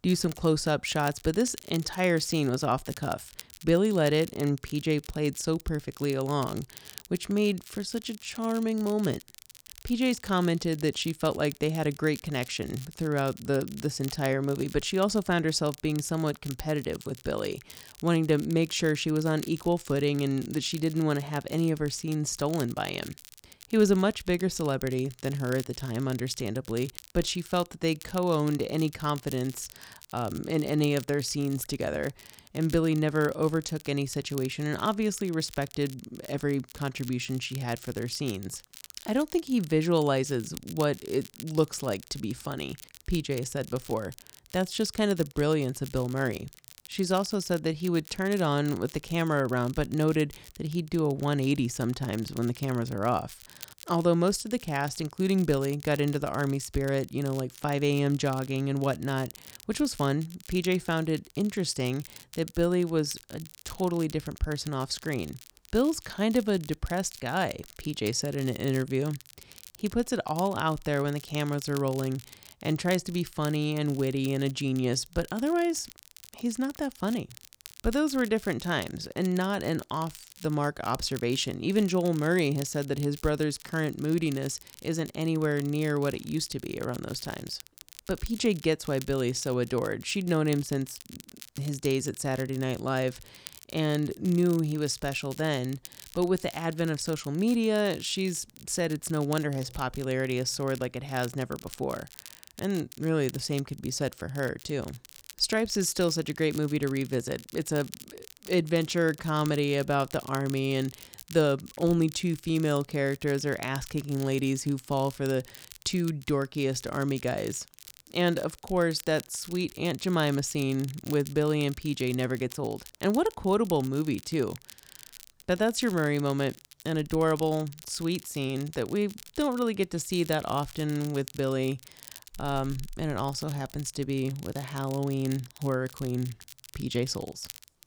do some close up shots but this entire scene was off the cuff billy let it and pj played so perfectly along which made for such a charming moment pj's commented that she felt like they had a great connection throughout the this entire movie but she also found herself being somewhat competitive with billy wanting to make sure she was on equal footing and that she didn't want to have any of her scenes stolen by him he was a much bigger celebrity than her at the time understandably but she felt that they co owned any confidence um, in any of their scenes together and billy never overtook any situation and obviously respected every contribution she had for their scenes I don't think he visualizes what it looks like to be funny, PJ said before. That's just kind of the brilliance of Bill Murray. She's also said that he would turn it on with the camera around, but noted that he'd do a 180 sometimes when the cameras are off. Although most of the cast, including Billy, got into the army spirit, you know, like 5 a.m. jogging and whatnot, which was fun, PJ found it interesting that Billy was a totally different person off screen. Bill's kind of a depressed guy, PJ said in an interview. He puts it all out there when the cameras are rolling and tries to be funny and witty and a genius, but otherwise he's not that funny. But those were different times and not an off-the-mark observation. Even Joel Murray has said that his brother's current moodiness isn't anywhere near what it used to be around those times. But PJ gets why Billy's so adored. She'd known him since his days at Saturday Night Live and knew he was special then, but with the advent of social media, she's said it's no wonder his popularity has soared like it has never before. And really, the same could be said for her, too. Stripes is still such a great movie to revisit. It's an adventure comedy about the army, and the only two female characters are ass-kicking ladies who fall for the two dorkiest army guys. And of course that sweet Aunt Jemima scene with Billy and PJ never gets old. And what a quotable movie too. But that's your Murray moment, an adorable, sweet scene that we don't really get to see that often with Billy. Um, and it also happens to be with a Halloween horror queen, PJ Souls.